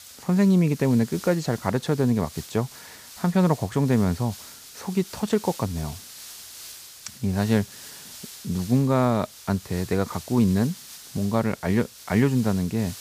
선생님이기 때문에 끝까지 잘 가르쳐야 되는 게 맞겠죠? 한편으로 걱정되면서 속이 터질 것 같네요. 이 사실 누군가한테 내가 갖고 있는 뭔가를 알려 알려준다는 게